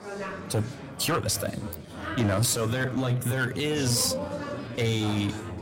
to cure this thing. You know, so there like there is a